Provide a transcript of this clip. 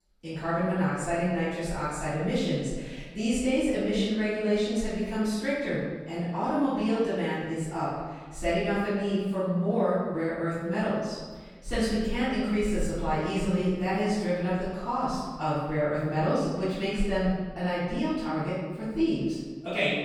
in carbon monoxide and nitrous oxide emissions. These days, emission regulations have become stricter and automobile demand is up setting off a need for more rare earth metals since we can't increase the supply easily that has driven up the cost of rare earth metals which makes them an ideal target for thieves. okay